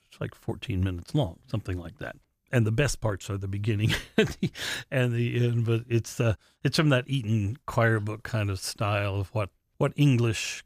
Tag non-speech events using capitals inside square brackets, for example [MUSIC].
it's like 14 minutes long, something like that. And the best parts are the beginning [LAUGHS] and, the, and the end, but it's, uh, it's from that Eaton choir book kind of style of what what English